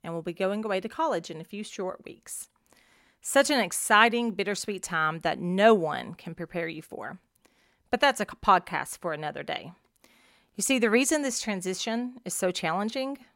and will be going away to college in a few short weeks. Such an exciting, bittersweet time that no one can prepare you for. But that's a podcast for another day. You see, the reason this transition is so challenging,